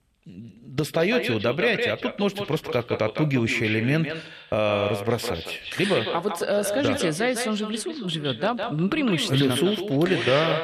Достаете, удобряете, а тут можете просто как вот отпугивающий элемент а, разбросать. Либо... А вот а, скажите, да. Заяц он же в лесу живет, да? Преимущественно. В лесу, в поле, да.